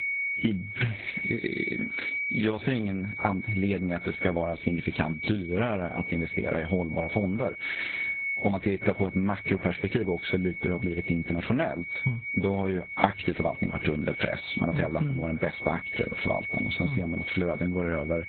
i, i, i, jag ser ingen anledning att det ska vara signifikant dyrare att investera i hållbara fonder. Om man tittar på ett makroperspektiv också, lite hur det har blivit internationellt. Mm. Då har ju aktiv förvaltning varit under press. Man har tävlat mm. om vår den bästa aktiva förvaltaren. och Sen mm. ser man att flöden går över